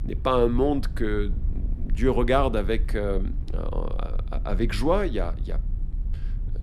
n'est pas un monde que Dieu regarde avec, euh, avec joie. Il y a... Il y a